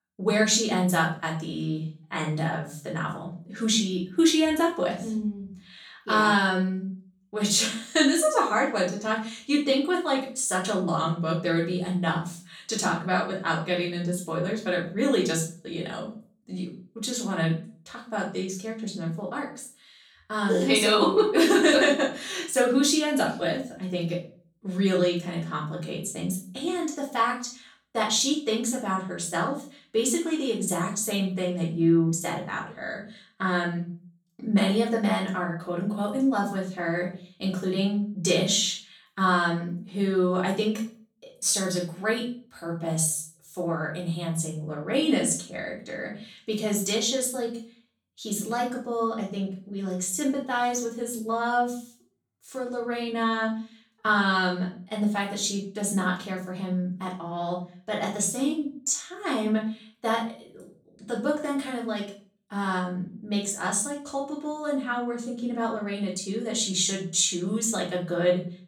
where she ends up at the end of the novel who she who she ends up with mm, yeah. um which this is a hard one to talk you'd think with like such a long book there would be enough to talk about without getting into spoilers but it really just you know you just want to talk about these characters in their full arcs um I so, know so who she ends up with I think it really kind of complicates things and the fact that that she thinks about herself basically the exact same thing that you said about her um, many of the men are quote unquote in love with her including dish um, who i think serves a great purpose for enhancing lorena's character because dish is like he's likable i think we like sympathize with his love for lorena um, and the fact that she does not care for him at all, but at the same time that the book then kind of like um, makes us like culpable in how we're thinking about Lorena too—that she should choose like a good